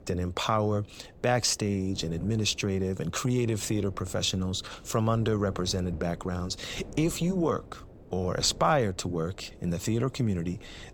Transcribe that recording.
and empower backstage and administrative and creative theater professionals from underrepresented backgrounds. If you work, or aspire to work in the theater community,